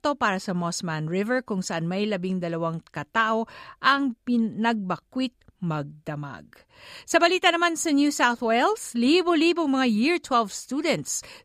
para sa Mossman River kung saan may labing dalawang katao ang pinagbakwit magdamag Sa balita naman sa New South Wales, libo-libong mga year 12 students